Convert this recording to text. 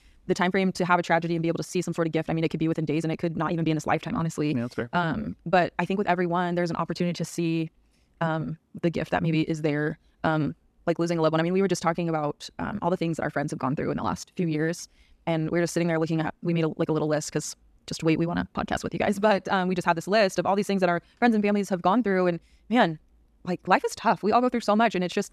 The time frame to have a tragedy and be able to see some sort of gift—I mean, it could be within days, and it could not even be in this lifetime. Honestly, yeah, that's fair. Um, but I think with everyone, there's an opportunity to see um, the gift that maybe is there. Um, like losing a loved one—I mean, we were just talking about um, all the things that our friends have gone through in the last few years and we're just sitting there looking at we made a like a little list because just wait we want to podcast with you guys but um, we just had this list of all these things that our friends and families have gone through and man like life is tough we all go through so much and it's just